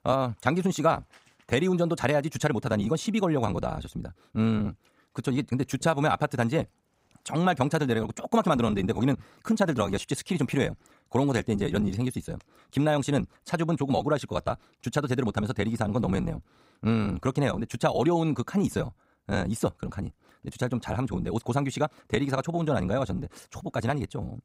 아 어, 장기순 씨가 대리 운전도 잘해야지 주차를 못하다니 이건 시비 걸려고 한 거다 하셨습니다. 음, 그쵸 이게 근데 주차 보면 아파트 단지에 정말 경차들 내려가고 조그맣게 만들어 놓은데있는데 거기는 큰 차들 들어가기가 쉽지 않나? 스킬이 좀 필요해요. 그런 거될때 이제 이런 일이 생길 수 있어요. 김나영 씨는 차주분 조금 억울하실 것 같다. 주차도 제대로 못하면서 대리 기사 하는 건 너무했네요. 음 그렇긴 해요. 근데 주차 어려운 그 칸이 있어요. 예, 있어 그런 칸이. 근데 주차를 좀잘 하면 좋은데 고상규 씨가 대리 기사가 초보 운전 아닌가요? 하셨는데 초보까지는 아니겠죠.